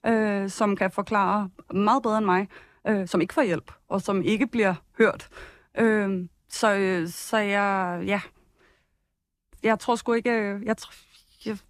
øh, som kan forklare meget bedre end mig, øh, som ikke får hjælp og som ikke bliver hørt. Øh, så så jeg, ja, jeg tror sgu ikke, jeg, jeg,